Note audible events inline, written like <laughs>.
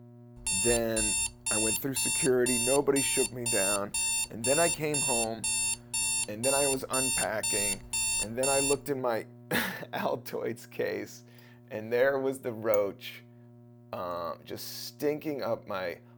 then I went through security nobody shook me down and then I came home and then I was unpacking, and then I looked in my <laughs> Altoids case, and there was the roach, uh, just stinking up my